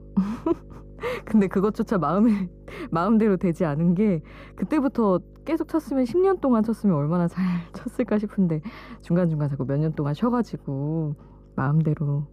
근데 그것조차 마음에 마음대로 되지 않은 게 그때부터 계속 쳤으면 (10년) 동안 쳤으면 얼마나 잘 쳤을까 싶은데 중간중간 자꾸 몇년 동안 쉬어가지고 마음대로